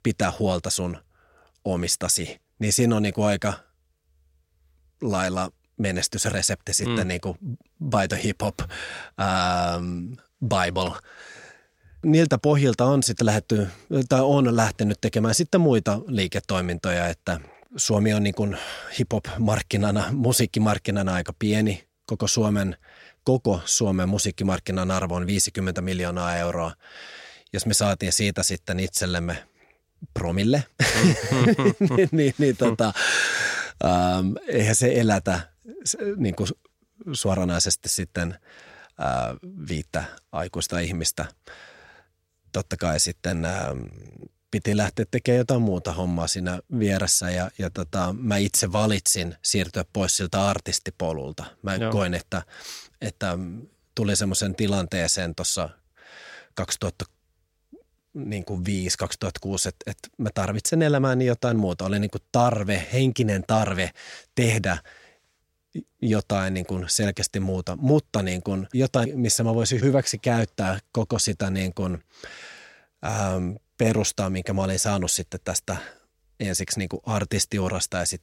pitää huolta sun omistasi, niin siinä on niin kuin aika lailla menestysresepti sitten mm. niin kuin by the hip hop ähm, bible. Niiltä pohjilta on sitten lähdetty, tai on lähtenyt tekemään sitten muita liiketoimintoja, että Suomi on niin hip hop markkinana, musiikkimarkkinana aika pieni. Koko Suomen, koko Suomen musiikkimarkkinan arvo on 50 miljoonaa euroa. Jos me saatiin siitä sitten itsellemme promille, mm. niin, niin, niin tota, ähm, eihän se elätä niin kuin suoranaisesti sitten ää, viittä aikuista ihmistä. Totta kai sitten ää, piti lähteä tekemään jotain muuta hommaa siinä vieressä ja, ja tota, mä itse valitsin siirtyä pois siltä artistipolulta. Mä Joo. koin että, että tuli semmoisen tilanteeseen tuossa 2005-2006, niin että, että mä tarvitsen elämääni jotain muuta. Oli niin kuin tarve, henkinen tarve tehdä jotain niin kuin selkeästi muuta, mutta niin kuin jotain, missä mä voisin hyväksi käyttää koko sitä niin kuin, ähm, perustaa, minkä mä olin saanut sitten tästä ensiksi niin kuin artistiurasta ja